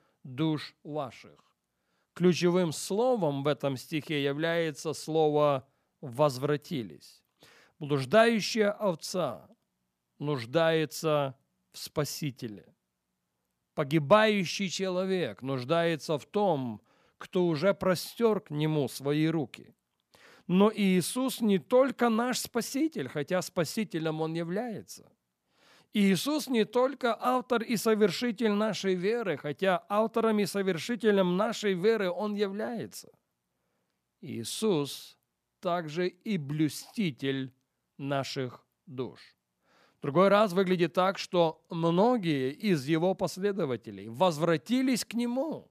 душ ваших». Ключевым словом в этом стихе является слово «возвратились». Блуждающая овца нуждается в спасителе. Погибающий человек нуждается в том, кто уже простер к нему свои руки. Но Иисус не только наш Спаситель, хотя Спасителем Он является. Иисус не только Автор и Совершитель нашей Веры, хотя Автором и Совершителем нашей Веры Он является. Иисус также и Блюститель наших душ. Другой раз выглядит так, что многие из его последователей возвратились к Нему,